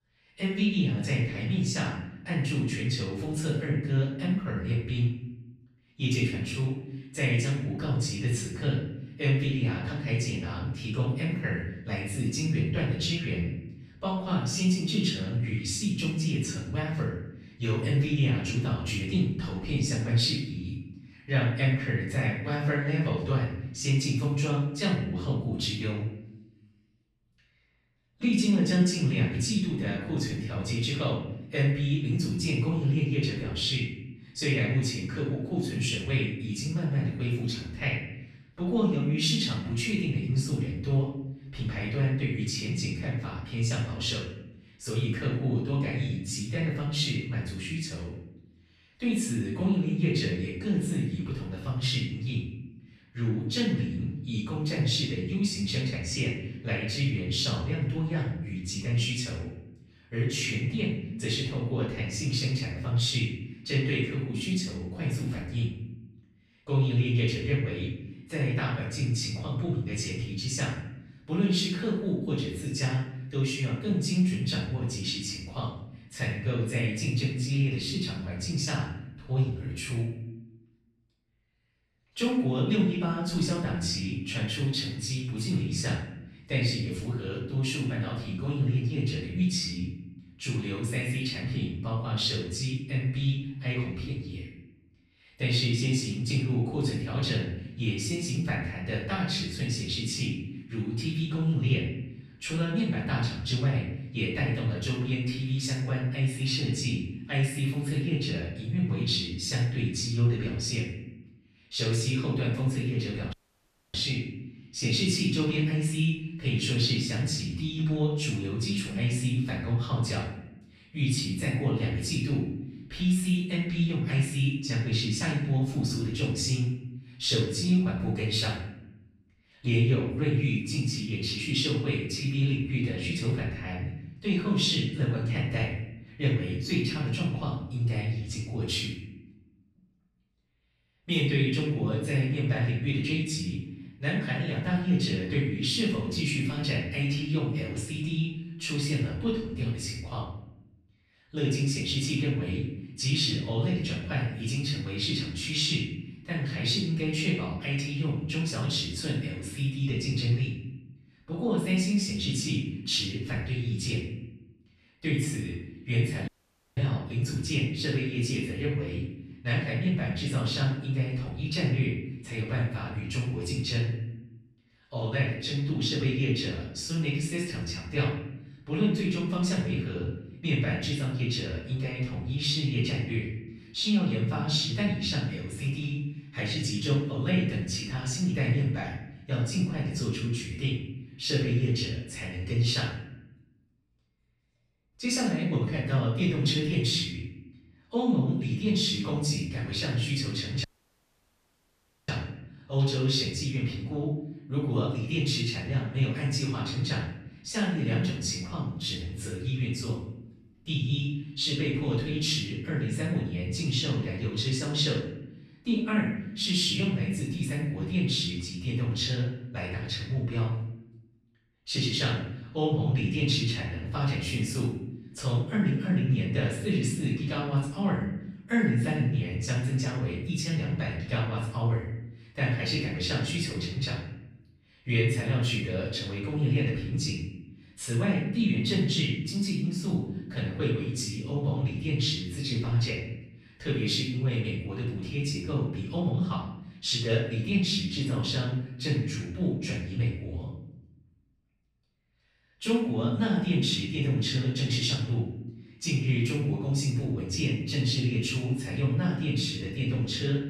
，NVIDIA 在台面下按住全球封测二哥 Amkor 练兵。业界传出，在江湖告急的此刻，NVIDIA 慷慨解囊，提供 Amkor 来自晶圆段的支援，包括先进制程与系中介层 Wafer。由 NVIDIA 主导决定投片相关事宜，让 Amkor 在 Wafer Level 段先进封装较无后顾之忧。历经了将近两个季度的库存调节之后，NB 零组件供应链业,业者表示，虽然目前客户库存水位已经慢慢的恢复常态，不过由于市场不确定的因素人多，品牌端对于前景看法偏向保守。所以，客户多改以集单的方式满足需求。对此，供应链业者也各自以不同的方式应应，如正林以攻占式的 U 型生产线来支援少量多样与集单需求，而全电则是透过弹性生产的方式，针对客户需求快速反应。供应链业者认为，在大环境情况不明的前提之下。不论是客户或者自家，都需要更精准掌握即时情况，才能够在竞争激烈的市场环境下脱颖而出。中国六一八促销档期传出成绩不尽理想，但是也符合多数半导体供应链业者的预期。主流三 C 产品包括手机、NB、I 红片野。但是，先行进入库存调整、也先行反弹的大尺寸显示器，如 T V 供应链，除了面板大厂之外，也带动了周边 T V 相关 I C 设计、I C 封测业者营运维持相对绩优的表现。熟悉后段封测业者表示，显示器周边 I C 可以说是响起第一波主流基础 I C 反攻号角，预期再过两个季度。P C N B 用 I C 将会是下一波复苏的重心，手机缓步跟上。联勇瑞昱近期也持续受惠 T V 领域的需求反弹，对后市乐观看待，认为最差的状况应该已经过去。面对中国在面板领域的追击，南韩两大业者对于是否继续发展 I T 用 L C D 出现了不同调的情况。乐金显示器认为，即使 OLED 转换已经成为市场趋势，但还是应该确保 IT 用中小尺寸 LCD 的竞争力。不过，三星显示器持反对意见。对此，原材料、零组件、设备业界则认为，南海面板制造商应该统一战略，才有办法与中国竞争。OLED 征度设备业者 Sunix System 强调，不论最终方向为何。面板制造业者应该统一事业战略，是要研发十代以上 LCD，还是集中 OLED 等其他新一代面板？要尽快的做出决定，设备业者才能跟上。接下来我们看到电动车电池，欧盟锂电池供给赶不上需求成长。欧洲审计院评估，如果锂电池产量没有按计划成长，下列两种情况只能择一运作。第一是被迫推迟二零三五年禁售燃油车销售，第二是使用来自第三国电池及电动车来达成目标。事实上，欧盟锂电池产能发展迅速，从二零二零年的四十四 GWh，二零三零年将增加为一千两百 GWh，但还是赶不上需求成长，原材料取得成为供应链的瓶颈。此外，地缘政治、经济因素可能会危及欧盟锂电池自制发展，特别是因为美国的补贴结构比欧盟好，使得锂电池制造商正逐步转移美国。中国钠电池电动车正式上路，近日中国工信部文件正式列出采用钠电池的电动车